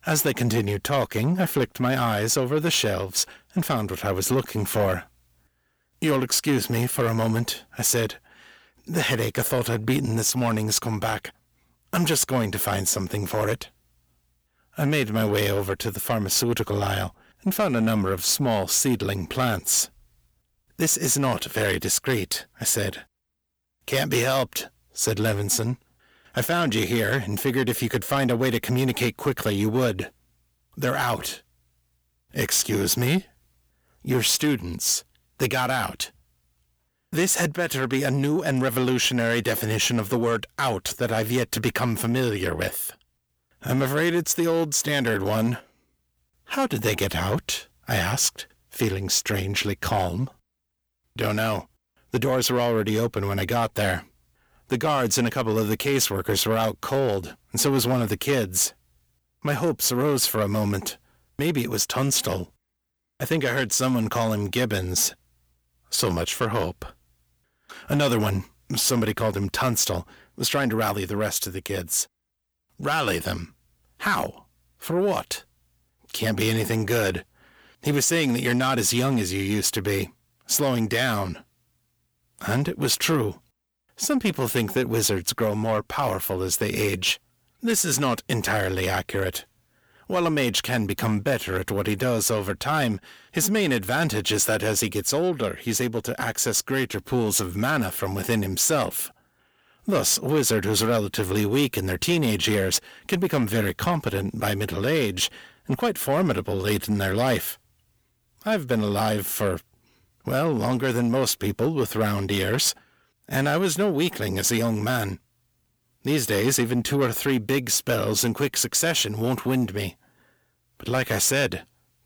as they continued talking i flicked my eyes over the shelves and found what i was looking for "you'll excuse me for a moment" i said "the headache i thought i'd beaten this morning has come back i'm just going to find something for it" i made my way over to the pharmaceutical aisle and found a number of small seedling plants "this is not very discreet" i said "can't be helped" said levinson I found you here and figured if you could find a way to communicate quickly, you would. They're out. Excuse me? Your students. They got out. This had better be a new and revolutionary definition of the word out that I've yet to become familiar with. I'm afraid it's the old standard one. How did they get out? I asked, feeling strangely calm. Don't know. The doors were already open when I got there. The guards and a couple of the caseworkers were out cold, and so was one of the kids. My hopes arose for a moment. Maybe it was Tunstall. I think I heard someone call him Gibbons. So much for hope. Another one, somebody called him Tunstall, was trying to rally the rest of the kids. Rally them? How? For what? Can't be anything good. He was saying that you're not as young as you used to be, slowing down. And it was true. Some people think that wizards grow more powerful as they age. This is not entirely accurate. While a mage can become better at what he does over time, his main advantage is that as he gets older, he's able to access greater pools of mana from within himself. Thus, a wizard who's relatively weak in their teenage years can become very competent by middle age, and quite formidable late in their life. I've been alive for, well, longer than most people with round ears. And I was no weakling as a young man. These days even two or three big spells in quick succession won't wind me. But like I said,